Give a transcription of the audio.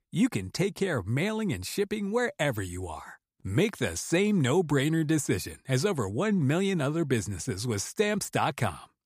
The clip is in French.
you can take care of mailing and shipping wherever you are. Make the same no-brainer decision as over 1 million other businesses with stamps.com.